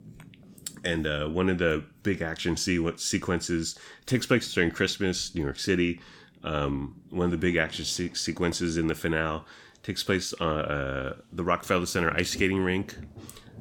and uh, one of the big action se- sequences takes place during Christmas, New York City. Um, one of the big action se- sequences in the finale takes place on uh, the Rockefeller Center ice skating rink,